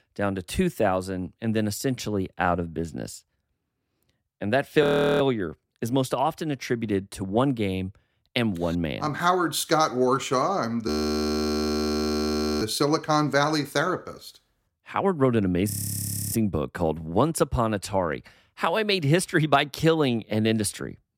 down to 2,000 and then essentially out of business. And that failure is most often attributed to one game and one man. I'm Howard Scott Warshaw, I'm the Silicon Valley therapist. Howard wrote an amazing book called Once Upon Atari How I Made History by Killing an Industry.